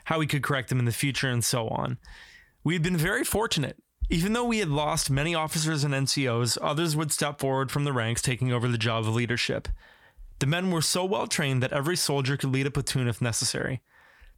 how we could correct them in the future, and so on. We had been very fortunate. Even though we had lost many officers and NCOs, others would step forward from the ranks, taking over the job of leadership. The men were so well trained that every soldier could lead a platoon if necessary.